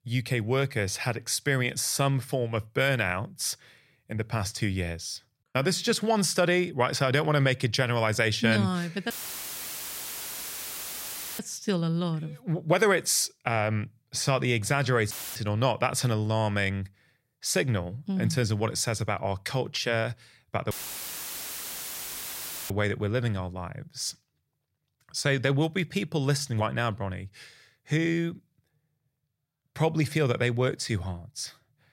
UK workers had experienced some form of burnout in the past two years. Now, this is just one study, right? So I don't want to make a generalization. No, but that's still a lot of. Whether it's um, slightly exaggerated or not, that's an alarming signal mm. in terms of what it says about our culture, about the way that we're living our lives. So there will be people listening right now, Bronnie, who. Probably feel that they work too hard.